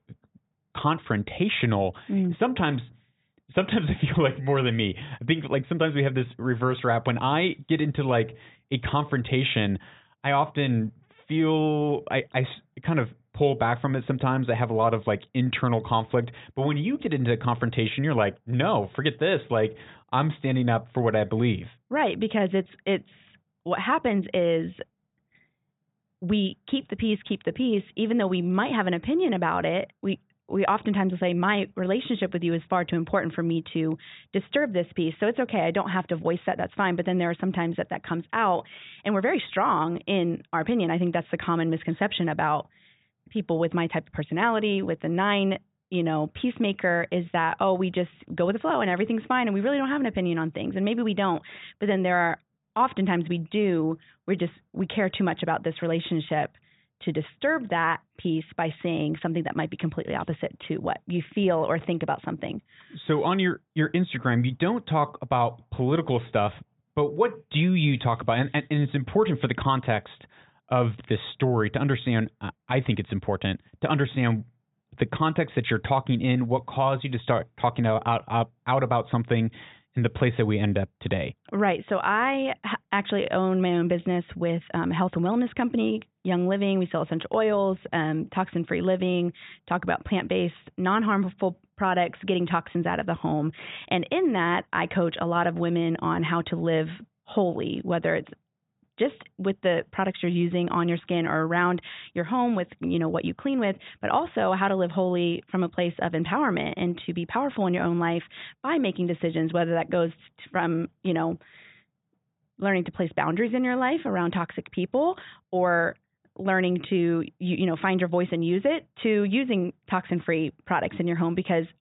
confrontational. Mm. Sometimes, sometimes I feel like more than me. I think like sometimes we have this reverse rap when I get into like a confrontation, I often feel I I kind of pull back from it sometimes i have a lot of like internal conflict but when you get into a confrontation you're like no forget this like i'm standing up for what i believe right because it's it's what happens is we keep the peace keep the peace even though we might have an opinion about it we we oftentimes will say my relationship with you is far too important for me to disturb this peace so it's okay i don't have to voice that that's fine but then there are some times that that comes out and we're very strong in our opinion i think that's the common misconception about people with my type of personality with the 9, you know, peacemaker is that oh, we just go with the flow and everything's fine and we really don't have an opinion on things and maybe we don't. But then there are oftentimes we do. We're just we care too much about this relationship to disturb that piece by saying something that might be completely opposite to what you feel or think about something. So on your your Instagram, you don't talk about political stuff, but what do you talk about? And and it's important for the context of this story to understand, I think it's important to understand the context that you're talking in, what caused you to start talking out, out, out about something in the place that we end up today. Right. So, I actually own my own business with a um, health and wellness company, Young Living. We sell essential oils, um, toxin free living, talk about plant based, non harmful products, getting toxins out of the home. And in that, I coach a lot of women on how to live wholly, whether it's just with the products you're using on your skin or around your home with you know what you clean with but also how to live holy from a place of empowerment and to be powerful in your own life by making decisions whether that goes from you know learning to place boundaries in your life around toxic people or learning to you know find your voice and use it to using toxin free products in your home because